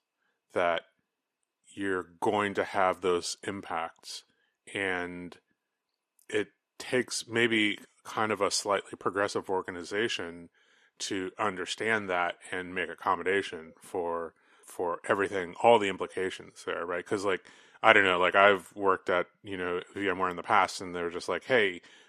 that you're going to have those impacts and it takes maybe kind of a slightly progressive organization to understand that and make accommodation for for everything all the implications there right because like i don't know like i've worked at you know vmware in the past and they're just like hey